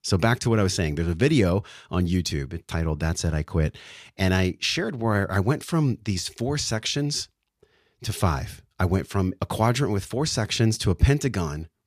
so back to what i was saying there's a video on youtube titled that's it i quit and i shared where i went from these four sections to five I went from a quadrant with four sections to a pentagon